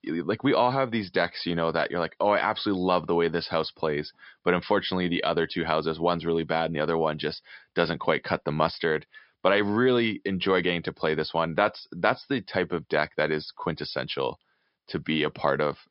like we all have these decks you know that you're like oh i absolutely love the way this house plays but unfortunately the other two houses one's really bad and the other one just doesn't quite cut the mustard but i really enjoy getting to play this one that's that's the type of deck that is quintessential to be a part of